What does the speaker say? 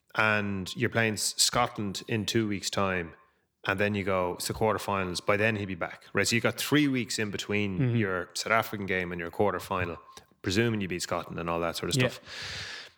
And you're playing Scotland in two weeks' time and then you go, it's the quarterfinals. By then he'd be back. Right. So you've got three weeks in between mm-hmm. your South African game and your quarter final. Presuming you beat Scotland and all that sort of stuff, yeah.